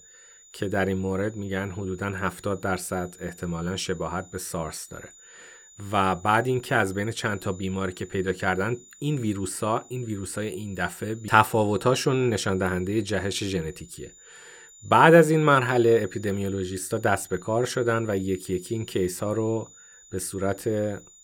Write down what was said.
که در این مورد میگن حدوداً 70 درصد احتمالا شباهت به سارس داره و بعد اینکه از بین چند تا بیماری که پیدا کردن این ویروس ها این ویروس های این دفعه بی... تفاوتاشون نشان دهنده جهش ژنتیکیه بعد از این مرحله اپیدمیولوژیست ها دست به کار شدن و یکی یکی این کیس ها رو به صورت